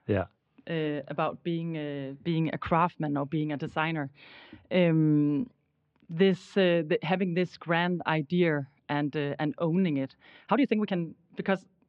Yeah. Uh, about being a, being a craftsman or being a designer, um, this uh, th- having this grand idea and uh, and owning it. How do you think we can? Because